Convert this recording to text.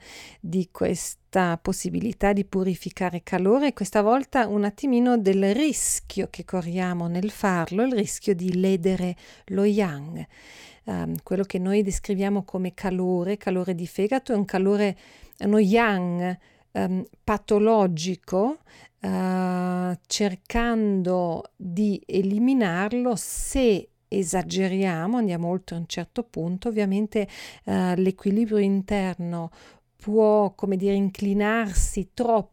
di questa possibilità di purificare calore, questa volta un attimino del rischio che corriamo nel farlo, il rischio di ledere lo yang, um, quello che noi descriviamo come calore, calore di fegato, è un calore, uno yang. Um, patologico uh, cercando di eliminarlo se esageriamo andiamo oltre un certo punto ovviamente uh, l'equilibrio interno può come dire inclinarsi